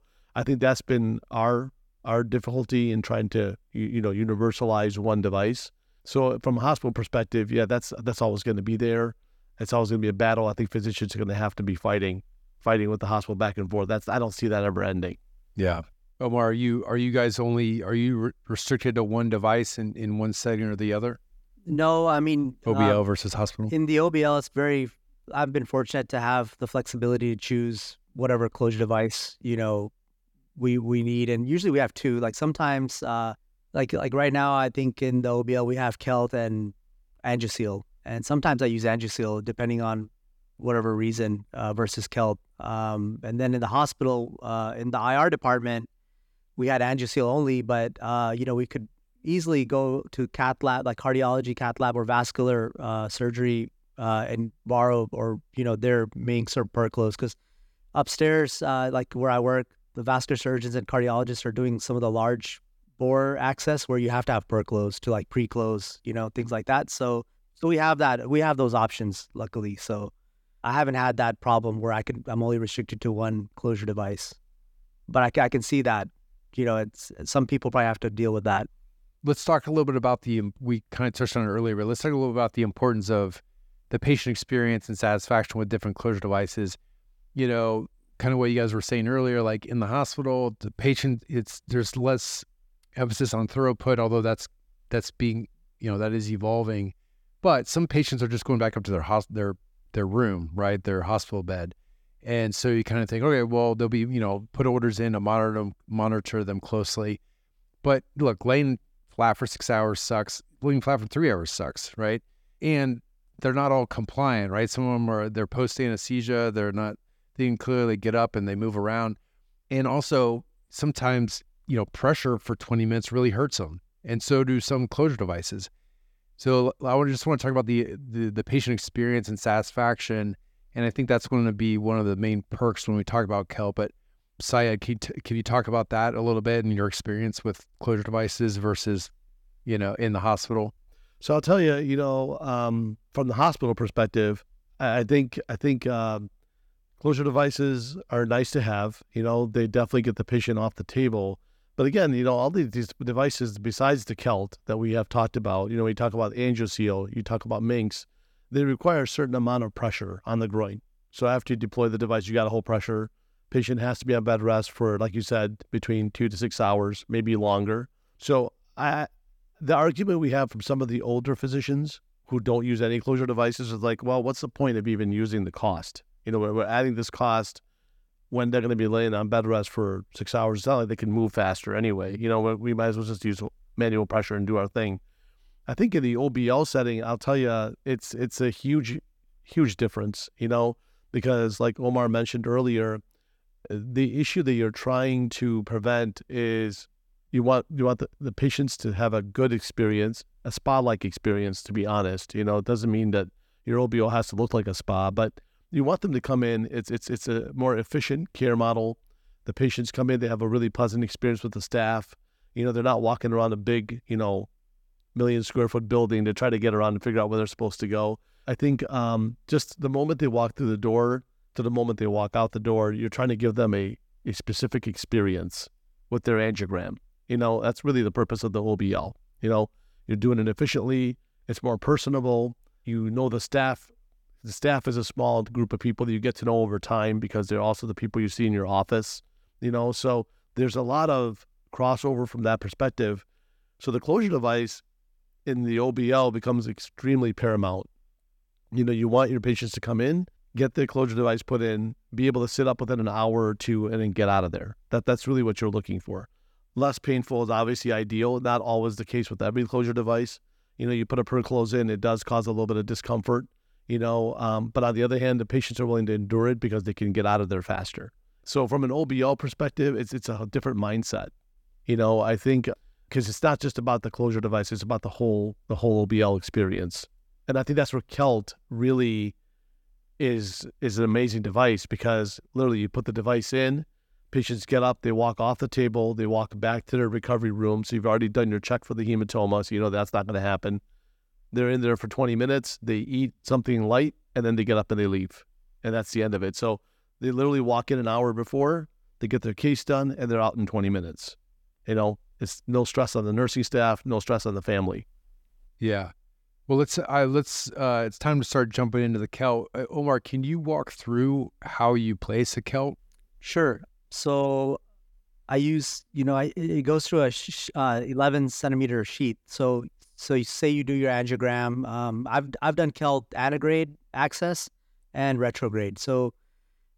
i think that's been our our difficulty in trying to you know universalize one device so from a hospital perspective yeah that's that's always going to be there it's always going to be a battle i think physicians are going to have to be fighting fighting with the hospital back and forth that's i don't see that ever ending yeah omar are you, are you guys only are you re- restricted to one device in, in one setting or the other no i mean obl uh, versus hospital in the obl it's very I've been fortunate to have the flexibility to choose whatever closure device you know we we need, and usually we have two. Like sometimes, uh, like like right now, I think in the OBL we have Kelt and AngiSeal, and sometimes I use AngiSeal depending on whatever reason uh, versus Kelt. Um And then in the hospital, uh, in the IR department, we had AngiSeal only, but uh, you know we could easily go to cath lab, like cardiology, cath lab or vascular uh, surgery. Uh, and borrow or, you know, their minks or perclose. Cause upstairs, uh, like where I work, the vascular surgeons and cardiologists are doing some of the large bore access where you have to have perclose to like pre close, you know, things like that. So, so we have that. We have those options, luckily. So I haven't had that problem where I could, I'm only restricted to one closure device. But I, I can see that, you know, it's some people probably have to deal with that. Let's talk a little bit about the, we kind of touched on it earlier, but let's talk a little about the importance of, the patient experience and satisfaction with different closure devices you know kind of what you guys were saying earlier like in the hospital the patient it's there's less emphasis on throughput although that's that's being you know that is evolving but some patients are just going back up to their house their their room right their hospital bed and so you kind of think okay well they'll be you know put orders in to monitor them monitor them closely but look laying flat for six hours sucks laying flat for three hours sucks right and they're not all compliant, right? Some of them are. They're post anesthesia. They're not. They can clearly get up and they move around. And also, sometimes you know, pressure for 20 minutes really hurts them. And so do some closure devices. So I just want to talk about the the, the patient experience and satisfaction. And I think that's going to be one of the main perks when we talk about KELP. But Saya, can, t- can you talk about that a little bit and your experience with closure devices versus you know in the hospital? So I'll tell you, you know. um, from the hospital perspective, I think I think uh, closure devices are nice to have you know they definitely get the patient off the table but again you know all these devices besides the KELT that we have talked about you know we talk about angiocele, you talk about minx, they require a certain amount of pressure on the groin. so after you deploy the device you got a whole pressure patient has to be on bed rest for like you said between two to six hours, maybe longer. So I the argument we have from some of the older physicians, who don't use any closure devices is like, well, what's the point of even using the cost? You know, we're adding this cost when they're going to be laying on bed rest for six hours. It's not like they can move faster anyway. You know, we might as well just use manual pressure and do our thing. I think in the OBL setting, I'll tell you, it's it's a huge, huge difference. You know, because like Omar mentioned earlier, the issue that you're trying to prevent is you want you want the, the patients to have a good experience. A spa-like experience, to be honest, you know, it doesn't mean that your OBL has to look like a spa, but you want them to come in. It's it's it's a more efficient care model. The patients come in, they have a really pleasant experience with the staff. You know, they're not walking around a big, you know, million square foot building to try to get around and figure out where they're supposed to go. I think um just the moment they walk through the door to the moment they walk out the door, you're trying to give them a a specific experience with their angiogram. You know, that's really the purpose of the OBL. You know. You're doing it efficiently. It's more personable. You know the staff. The staff is a small group of people that you get to know over time because they're also the people you see in your office. You know, so there's a lot of crossover from that perspective. So the closure device in the OBL becomes extremely paramount. You know, you want your patients to come in, get the closure device put in, be able to sit up within an hour or two and then get out of there. That that's really what you're looking for. Less painful is obviously ideal. Not always the case with every closure device. You know, you put a close in; it does cause a little bit of discomfort. You know, um, but on the other hand, the patients are willing to endure it because they can get out of there faster. So, from an OBL perspective, it's, it's a different mindset. You know, I think because it's not just about the closure device; it's about the whole the whole OBL experience. And I think that's where KelT really is is an amazing device because literally, you put the device in. Patients get up, they walk off the table, they walk back to their recovery room. So you've already done your check for the hematoma, so you know that's not going to happen. They're in there for 20 minutes, they eat something light, and then they get up and they leave, and that's the end of it. So they literally walk in an hour before they get their case done, and they're out in 20 minutes. You know, it's no stress on the nursing staff, no stress on the family. Yeah. Well, let's. I let's. Uh, it's time to start jumping into the kelp. Uh, Omar, can you walk through how you place a kelp? Sure. So, I use, you know, I, it goes through a sh- uh, 11 centimeter sheet. So, so, you say you do your angiogram. Um, I've, I've done kelt grade access and retrograde. So,